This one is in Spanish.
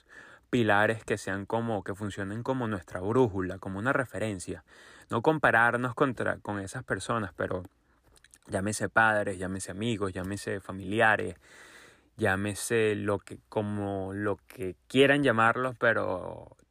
pilares que sean como, que funcionen como nuestra brújula, como una referencia. No compararnos contra, con esas personas, pero llámese padres, llámese amigos, llámese familiares llámese lo que como lo que quieran llamarlos pero